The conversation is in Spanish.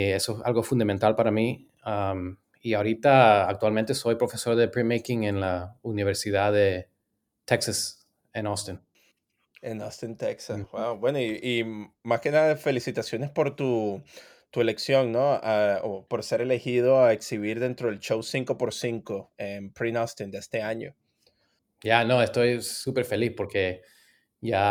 Eso es algo fundamental para mí. Um, y ahorita actualmente soy profesor de printmaking en la Universidad de Texas, en Austin. En Austin, Texas. Sí. Wow. Bueno, y, y más que nada, felicitaciones por tu... Tu elección, ¿no? Uh, o por ser elegido a exhibir dentro del show 5x5 en Prince Austin de este año. Ya, yeah, no, estoy súper feliz porque ya